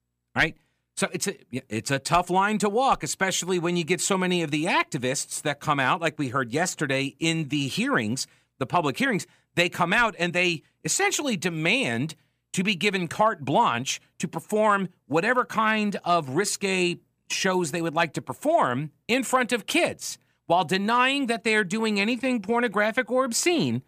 Right, so it's a it's a tough line to walk, especially when you get so many of the activists that come out, like we heard yesterday in the hearings, the public hearings. They come out and they essentially demand to be given carte blanche to perform whatever kind of risque shows they would like to perform in front of kids while denying that they're doing anything pornographic or obscene